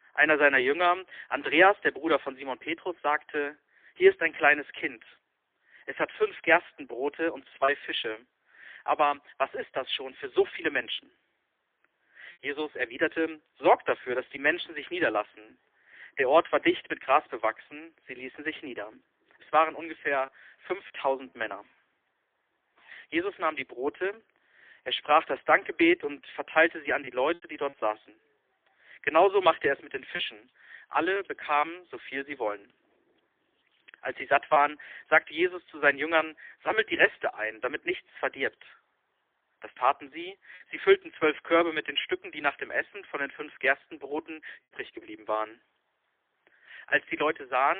Einer seiner Jünger, Andreas, der Bruder von Simon Petrus, sagte, hier ist ein kleines Kind. Es hat fünf Gerstenbrote und zwei Fische. Aber was ist das schon für so viele Menschen? Jesus erwiderte: Sorgt dafür, dass die Menschen sich niederlassen. Der Ort war dicht mit Gras bewachsen, sie ließen sich nieder. Es waren ungefähr 5000 Männer. Jesus nahm die Brote, er sprach das Dankgebet und verteilte sie an die Leute, die dort saßen. Genauso machte er es mit den Fischen. Alle bekamen so viel sie wollen. Als sie satt waren, sagte Jesus zu seinen Jüngern: Sammelt die Reste ein, damit nichts verdirbt. Das taten sie. Sie füllten zwölf Körbe mit den Stücken, die nach dem Essen von den fünf Gerstenbroten übrig geblieben waren. Als die Leute